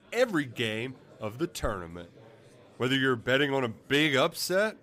every game of the tournament whether you're betting on a big upset